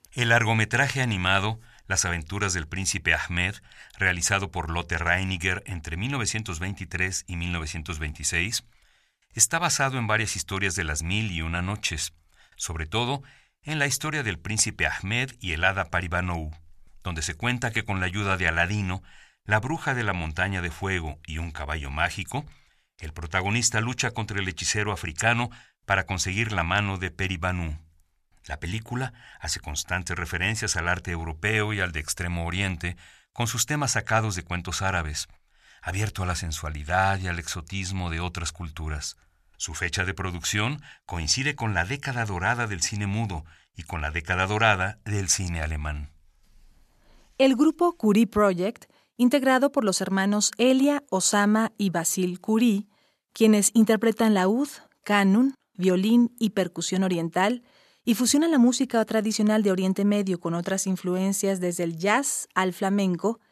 El largometraje animado Las Aventuras del Príncipe Ahmed, realizado por Lotte Reiniger entre 1923 y 1926, está basado en varias historias de las mil y una noches, sobre todo en la historia del príncipe Ahmed y el hada Paribanou, donde se cuenta que con la ayuda de Aladino, la bruja de la montaña de fuego y un caballo mágico, el protagonista lucha contra el hechicero africano para conseguir la mano de Banou. La película hace constantes referencias al arte europeo y al de extremo oriente, con sus temas sacados de cuentos árabes, abierto a la sensualidad y al exotismo de otras culturas. Su fecha de producción coincide con la década dorada del cine mudo y con la década dorada del cine alemán. El grupo Curie Project, integrado por los hermanos Elia, Osama y Basil Curie, quienes interpretan la oud, canon, violín y percusión oriental y fusionan la música tradicional de Oriente Medio con otras influencias desde el jazz al flamenco,